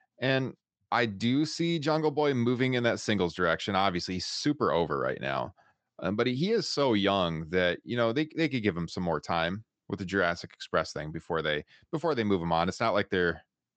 and i do see jungle boy moving in that singles direction obviously he's super over right now um, but he is so young that you know they, they could give him some more time with The Jurassic Express thing before they before they move them on. It's not like they're